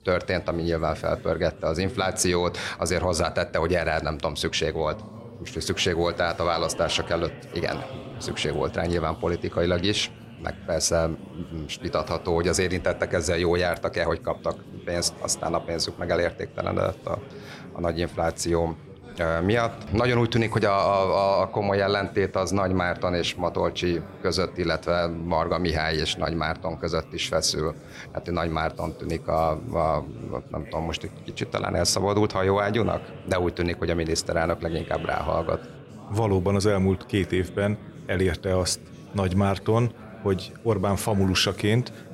történt, ami nyilván felpörgette az inflációt. Azért hozzátette, hogy erre nem tudom, szükség volt. Most, hogy szükség volt tehát a választások előtt? Igen, szükség volt rá nyilván politikailag is. Meg persze most vitatható, hogy az érintettek ezzel jól jártak-e, hogy kaptak pénzt, aztán a pénzük meg elértéktelenedett a, a nagy infláció. Miatt nagyon úgy tűnik, hogy a, a, a komoly ellentét az Nagy Márton és Matolcsi között, illetve Marga Mihály és Nagy Márton között is feszül. Hát a Nagy Márton tűnik a, a, a, nem tudom, most egy kicsit talán elszabadult hajóágyúnak, de úgy tűnik, hogy a miniszterelnök leginkább ráhallgat. Valóban az elmúlt két évben elérte azt Nagy Márton, hogy Orbán famulusaként